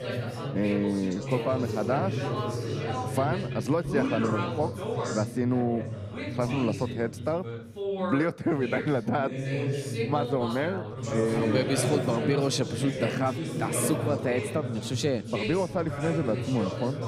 כל פעם מחדש, פאן, אז לא הצליח לנו מרחוק, ועשינו, החלטנו לעשות הדסטארט. בלי יותר מדי לדעת מה זה אומר. הרבה בזכות ברבירו שפשוט דחף, תעשו כבר את האדסטארט, אני חושב ש... ברבירו עשה לפני זה בעצמו, נכון?